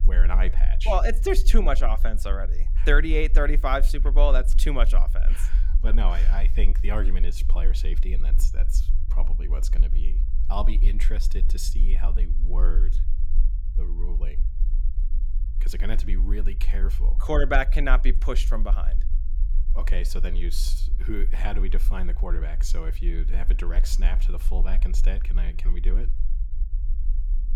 wear an eye patch well it's there's too much offense already 38-35 super bowl that's too much offense but no I, I think the argument is player safety and that's that's probably what's going to be i'll be interested to see how they word the ruling because they're going to have to be really careful. Quarterback cannot be pushed from behind. Okay, so then you, who? How do we define the quarterback? So if you have a direct snap to the fullback instead, can I? Can we do it?